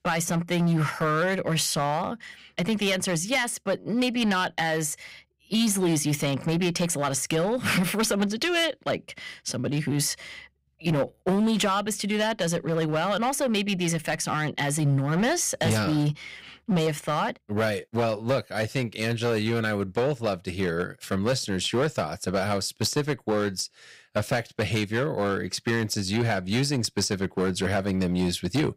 by something you heard or saw? I think the answer is yes, but maybe not as easily as you think maybe it takes a lot of skill for someone to do it like somebody whose you know only job is to do that does it really well and also maybe these effects aren't as enormous as yeah. we may have thought right well look i think angela you and i would both love to hear from listeners your thoughts about how specific words affect behavior or experiences you have using specific words or having them used with you